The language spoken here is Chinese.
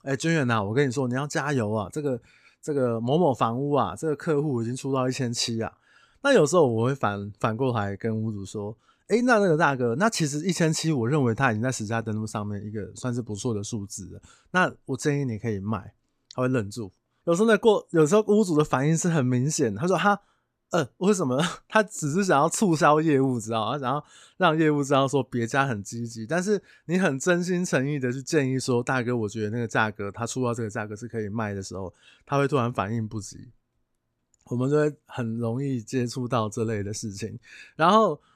哎，君远呐、啊，我跟你说你要加油啊，这个这个某某房屋啊，这个客户已经出到一千七啊，那有时候我会反反过来跟屋主说。哎、欸，那那个大哥，那其实一千七，我认为他已经在实价登录上面一个算是不错的数字。那我建议你可以卖，他会愣住。有时候呢，过有时候屋主的反应是很明显他说：“他,說他呃，为什么？他只是想要促销业务，知道他想要让业务知道说别家很积极，但是你很真心诚意的去建议说，大哥，我觉得那个价格，他出到这个价格是可以卖的时候，他会突然反应不及，我们就会很容易接触到这类的事情，然后。